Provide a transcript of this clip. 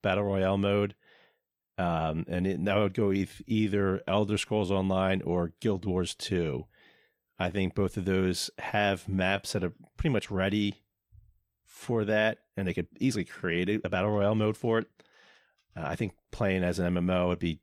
Battle Royale mode. Um, and it, that would go either Elder Scrolls Online or Guild Wars 2. I think both of those have maps that are pretty much ready for that, and they could easily create a battle royale mode for it. Uh, I think playing as an MMO would be